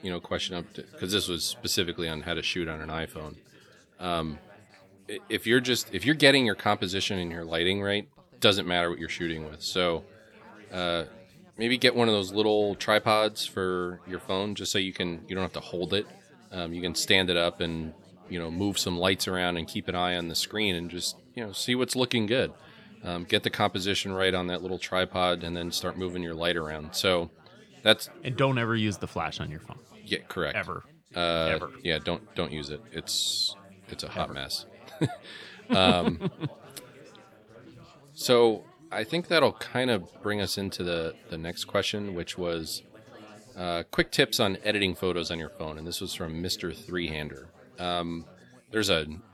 you know question up because this was specifically on how to shoot on an iPhone. Um, if you're just if you're getting your composition and your lighting right, doesn't matter what you're shooting with. So uh, maybe get one of those little tripods for your phone, just so you can you don't have to hold it. Um, you can stand it up and. You know, move some lights around and keep an eye on the screen, and just you know, see what's looking good. Um, get the composition right on that little tripod, and then start moving your light around. So that's and don't uh, ever use the flash on your phone. Yeah, correct. Ever, uh, ever. Yeah, don't don't use it. It's it's a hot ever. mess. um. so I think that'll kind of bring us into the the next question, which was uh, quick tips on editing photos on your phone, and this was from Mister Threehander. Um, there's a,